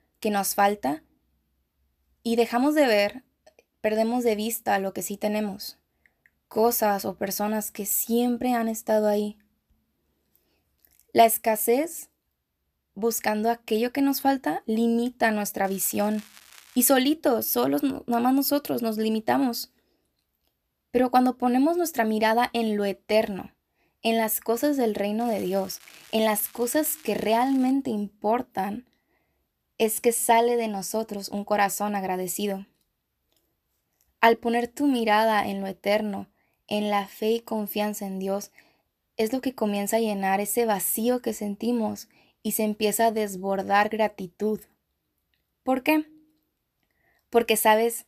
que nos falta, y dejamos de ver, perdemos de vista lo que sí tenemos, cosas o personas que siempre han estado ahí. La escasez buscando aquello que nos falta limita nuestra visión, y solitos, solos nada más nosotros nos limitamos. Pero cuando ponemos nuestra mirada en lo eterno, en las cosas del reino de Dios, en las cosas que realmente importan, es que sale de nosotros un corazón agradecido. Al poner tu mirada en lo eterno, en la fe y confianza en Dios, es lo que comienza a llenar ese vacío que sentimos y se empieza a desbordar gratitud. ¿Por qué? Porque sabes